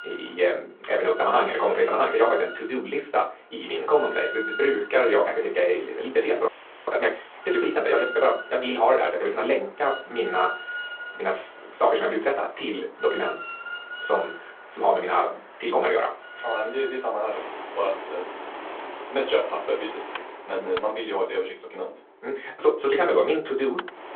eh, i eh, evernote-sammanhang eller commonplace sammanhang för jag har faktiskt en to-do-lista i min commonplace. Det brukar jag kanske tycka är lite fel på något sätt, men jag, till slut så gick det inte. Jag, jag, jag, bara, jag vill ha det där för att jag vill kunna länka mina mina f- saker som jag vill uträtta, till dokument som, som har med mina tillgångar att göra. Ja, men Det, det är samma här faktiskt. bara att jag eh, på papper fysiskt, men eh, man vill ju ha ett översiktsdokument. Mm. Så, så till exempel då, min To-Do,